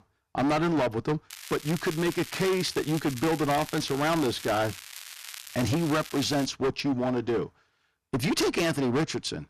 I'm not in love with him, but you could make a case that you could build an offense around this guy and he represents what you want to do. If you take Anthony Richardson,